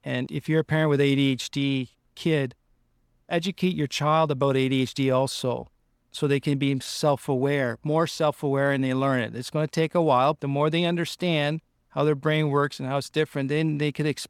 and if you're a parent with adhd kid educate your child about adhd also so they can be self-aware, more self-aware and they learn it. It's going to take a while. The more they understand how their brain works and how it's different, then they can